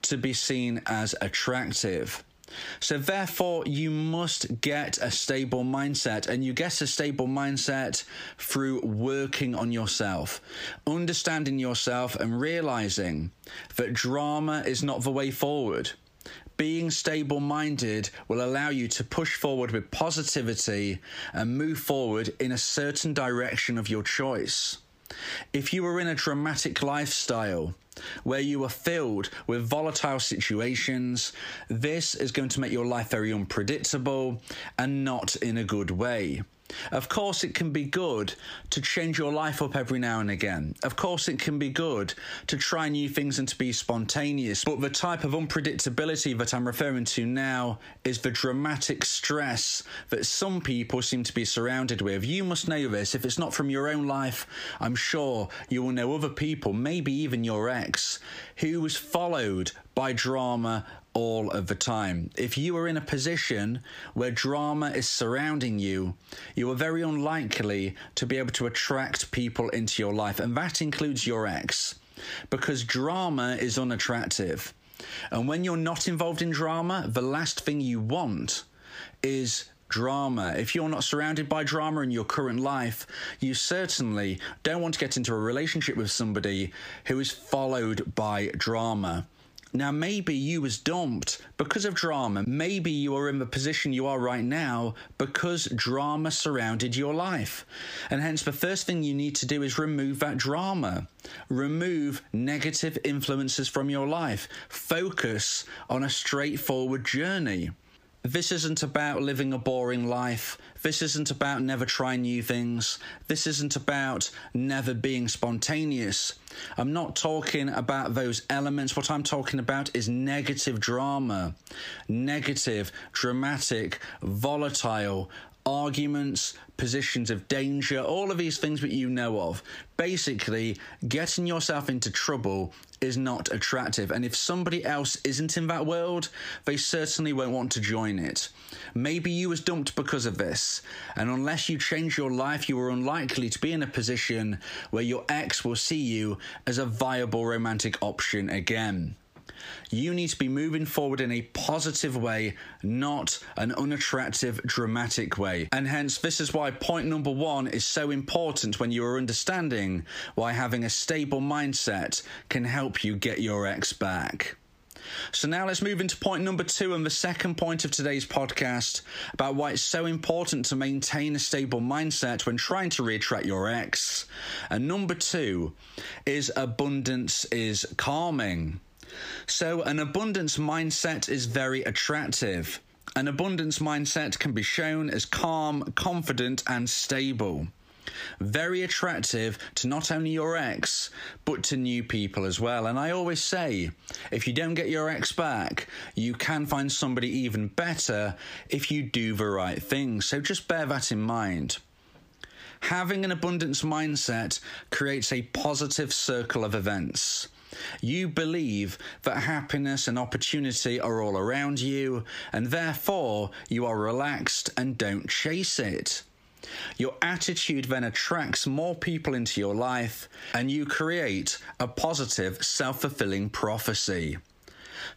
to be seen as attractive. So therefore, you must get a stable mindset and you get a stable mindset through working on yourself, understanding yourself and realizing that drama is not the way forward. Being stable minded will allow you to push forward with positivity and move forward in a certain direction of your choice. If you are in a dramatic lifestyle where you are filled with volatile situations, this is going to make your life very unpredictable and not in a good way. Of course, it can be good. To change your life up every now and again. Of course, it can be good to try new things and to be spontaneous, but the type of unpredictability that I'm referring to now is the dramatic stress that some people seem to be surrounded with. You must know this, if it's not from your own life, I'm sure you will know other people, maybe even your ex, who was followed by drama all of the time. If you are in a position where drama is surrounding you, you are very unlikely to be able to attract people into your life. And that includes your ex. Because drama is unattractive. And when you're not involved in drama, the last thing you want is drama. If you're not surrounded by drama in your current life, you certainly don't want to get into a relationship with somebody who is followed by drama. Now maybe you was dumped because of drama maybe you are in the position you are right now because drama surrounded your life and hence the first thing you need to do is remove that drama remove negative influences from your life focus on a straightforward journey this isn't about living a boring life this isn't about never trying new things this isn't about never being spontaneous I'm not talking about those elements what I'm talking about is negative drama negative dramatic volatile arguments positions of danger all of these things that you know of basically getting yourself into trouble is not attractive and if somebody else isn't in that world they certainly won't want to join it maybe you was dumped because of this and unless you change your life, you are unlikely to be in a position where your ex will see you as a viable romantic option again. You need to be moving forward in a positive way, not an unattractive, dramatic way. And hence, this is why point number one is so important when you are understanding why having a stable mindset can help you get your ex back. So, now let's move into point number two and the second point of today's podcast about why it's so important to maintain a stable mindset when trying to re your ex. And number two is abundance is calming. So, an abundance mindset is very attractive. An abundance mindset can be shown as calm, confident, and stable. Very attractive to not only your ex, but to new people as well. And I always say, if you don't get your ex back, you can find somebody even better if you do the right thing, so just bear that in mind. Having an abundance mindset creates a positive circle of events. You believe that happiness and opportunity are all around you, and therefore you are relaxed and don't chase it. Your attitude then attracts more people into your life, and you create a positive self-fulfilling prophecy